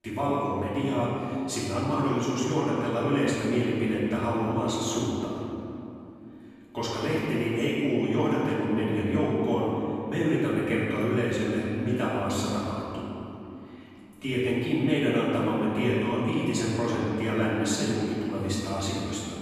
valvoo mediaa, sillä on mahdollisuus johdatella yleistä mielipidettä haluamaansa suuntaan. Koska lehteni ei kuulu johdatellun median joukkoon, me yritämme kertoa yleisölle, mitä maassa tapahtuu. Tietenkin meidän antamamme tieto on viitisen prosenttia lännessä julkitulevista asioista.